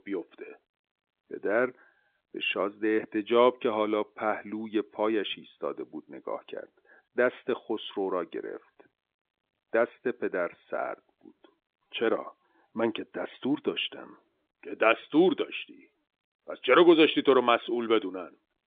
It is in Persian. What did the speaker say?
بیفته. پدر به شازده احتجاب که حالا پهلوی پایش ایستاده بود نگاه کرد دست خسرو را گرفت دست پدر سرد بود چرا؟ من که دستور داشتم که دستور داشتی؟ پس چرا گذاشتی تو رو مسئول بدونن؟